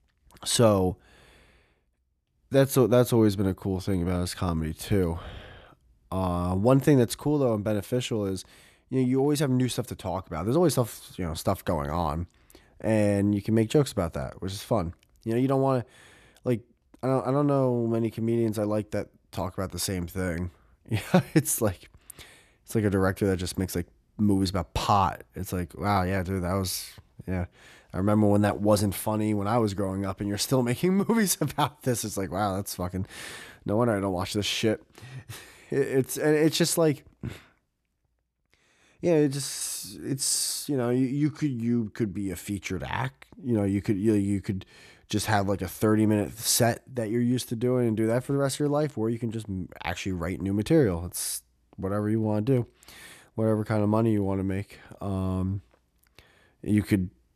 So that's, that's always been a cool thing about his comedy too. Uh, one thing that's cool though and beneficial is, you know, you always have new stuff to talk about. There's always stuff, you know, stuff going on and you can make jokes about that, which is fun. You know, you don't want to like, I don't, I don't know many comedians. I like that. Talk about the same thing, yeah. It's like, it's like a director that just makes like movies about pot. It's like, wow, yeah, dude, that was, yeah. I remember when that wasn't funny when I was growing up, and you're still making movies about this. It's like, wow, that's fucking. No wonder I don't watch this shit. It's, it's just like. Yeah, it just it's, you know, you, you could you could be a featured act. You know, you could you you could just have like a 30-minute set that you're used to doing and do that for the rest of your life or you can just actually write new material. It's whatever you want to do. Whatever kind of money you want to make. Um, you could